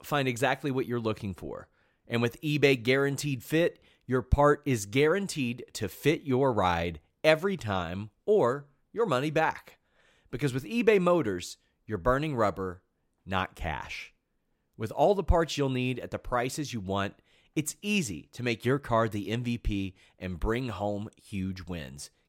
find exactly what you're looking for. And with eBay Guaranteed Fit, your part is guaranteed to fit your ride every time or your money back. Because with eBay Motors, you're burning rubber, not cash. With all the parts you'll need at the prices you want, it's easy to make your car the MVP and bring home huge wins.